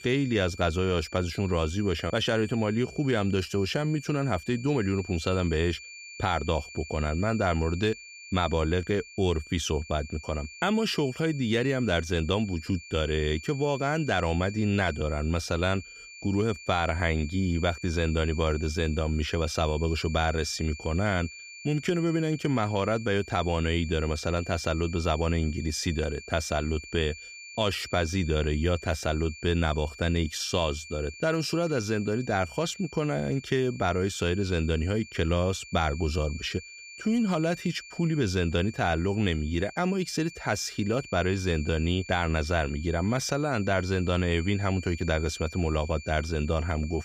از غذای آشپزشون راضی باشن و شرایط مالی خوبی هم داشته باشن میتونن هفته دو میلیون و بهش پرداخت بکنن من در مورد مبالغ عرفی صحبت میکنم اما شغل های دیگری هم در زندان وجود داره که واقعا درآمدی ندارن مثلا گروه فرهنگی وقتی زندانی وارد زندان میشه و سوابقش رو بررسی میکنن ممکنه ببینن که مهارت و یا توانایی داره مثلا تسلط به زبان انگلیسی داره تسلط به آشپزی داره یا تسلط به نواختن یک ساز داره در اون صورت از زندانی درخواست میکنن که برای سایر زندانی های کلاس برگزار بشه تو این حالت هیچ پولی به زندانی تعلق نمیگیره اما یک سری تسهیلات برای زندانی در نظر میگیرن مثلا در زندان اوین همونطوری که در قسمت ملاقات در زندان هم